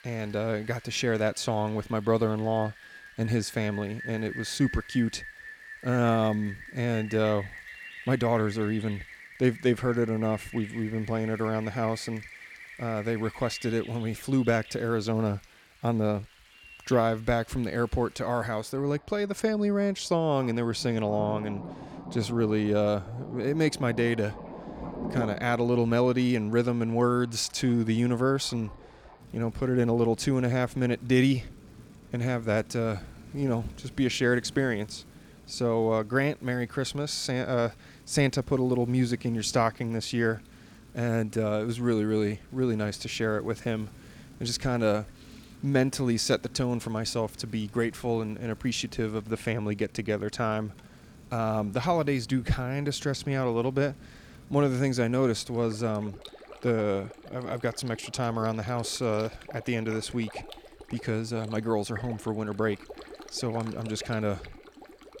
and i uh, got to share that song with my brother-in-law and his family and it was super cute um, and uh, my daughters are even They've they've heard it enough. We've we've been playing it around the house, and uh, they requested it when we flew back to Arizona on the drive back from the airport to our house. They were like, "Play the Family Ranch song," and they were singing along, and just really, uh, it makes my day to kind of add a little melody and rhythm and words to the universe, and you know, put it in a little two and a half minute ditty, and have that, uh, you know, just be a shared experience. So, uh, Grant, Merry Christmas! Santa, uh, Santa put a little music in your stocking this year, and uh, it was really, really, really nice to share it with him, and just kind of mentally set the tone for myself to be grateful and, and appreciative of the family get-together time. Um, the holidays do kind of stress me out a little bit. One of the things I noticed was um, the I've got some extra time around the house uh, at the end of this week because uh, my girls are home for winter break, so I'm, I'm just kind of